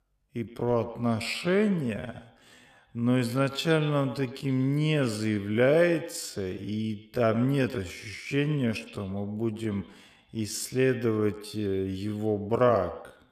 и про отношения, но изначально он таким не заявляется, и там нет ощущения, что мы будем исследовать его брак.